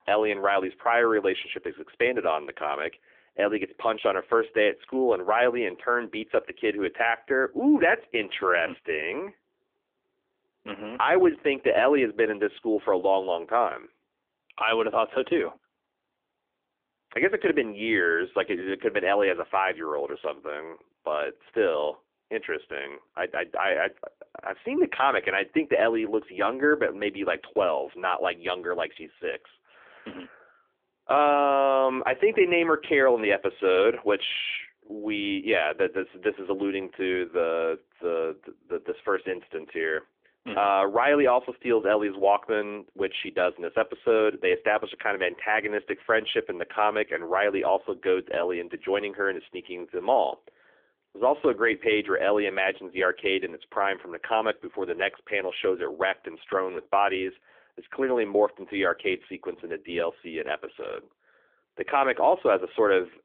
Ellie and Riley's prior relationship is expanded on in the comic. Ellie gets punched on her first day at school, and Riley, in turn, beats up the kid who attacked her. Ooh, that's interesting. Mm-hmm. Mm-hmm. I would think that Ellie has been in this school for a long, long time. I would have thought so too. I guess it could have been years. Like it, it could have been Ellie as a five-year-old or something. But still interesting I, I, I, I I've i seen the comic and I think the Ellie looks younger but maybe like 12 not like younger like she's six mm-hmm. um I think they name her Carol in the episode which we yeah the, this this is alluding to the the the, the this first instance here mm-hmm. uh, Riley also steals Ellie's Walkman which she does in this episode they establish a kind of antagonistic friendship in the comic and Riley also goads Ellie into joining her and is sneaking through the mall. There's also a great page where Ellie imagines the arcade in its prime from the comic before the next panel shows it wrecked and strewn with bodies. It's clearly morphed into the arcade sequence in a DLC and episode. The comic also has a sort of